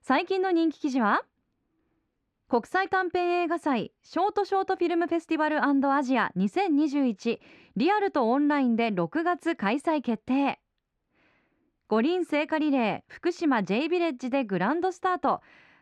最近の人気記事は国際短編映画祭ショートショートフィルムフェスティバルアジア2021リアルとオンラインで6月開催決定五輪聖火リレー福島 J ビレッジでグランドスタート